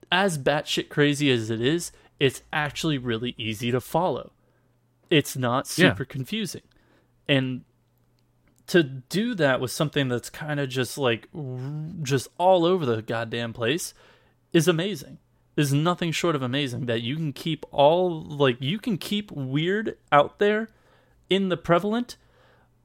as batshit crazy as it is, it's actually really easy to follow it's not super yeah. confusing and to do that with something that's kind of just like r- just all over the goddamn place is amazing is nothing short of amazing that you can keep all like you can keep weird out there in the prevalent